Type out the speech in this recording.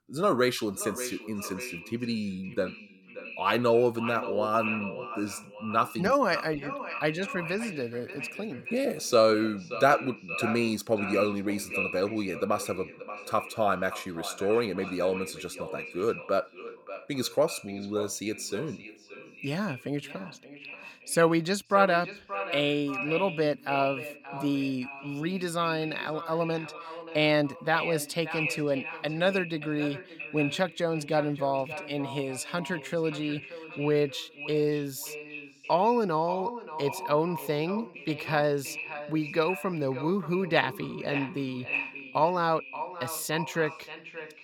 there's no racial insensi- insensitivity that I know of in that one. There's nothing. No, I, I I just revisited it. It's clean. Yeah. So that would to me is probably the only reason it's not available yet. They must have a tough time actually restoring it. Maybe the elements are just not that good. But fingers crossed, we'll uh, see it soon. Yeah, fingers crossed. So we just brought up a little bit of the redesign element and that was taken to an, another degree when chuck jones got involved in his hunter trilogy which is all in all its own thing because we go from the woo-hoo daffy and the all-out eccentric